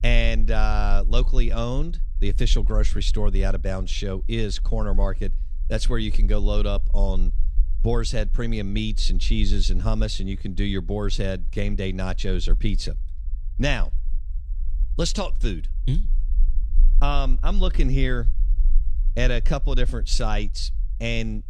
and uh, locally owned the official grocery store the out of bounds show is corner market that's where you can go load up on boar's head premium meats and cheeses and hummus and you can do your boar's head game day nachos or pizza now let's talk food mm-hmm. um, i'm looking here at a couple of different sites and